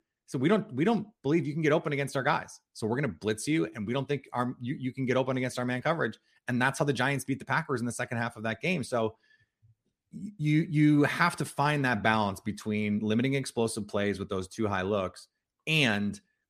So we don't, we don't believe you can get open against our guys. So we're going to blitz you. And we don't think our, you, you can get open against our man coverage. And that's how the giants beat the Packers in the second half of that game. So you, you have to find that balance between limiting explosive plays with those two high looks. And,